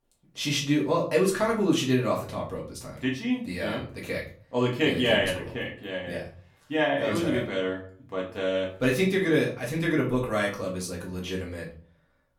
She should do well, it was kinda cool that she did it off the top rope this time. Did she? The, yeah. Um, the kick. Oh the kick, yeah, the yeah. Kick yeah, yeah cool. The kick. Yeah, yeah. yeah. Yeah, was it was right. a bit better, but uh, but I think they're gonna I think they're gonna book Riot Club as like a legitimate,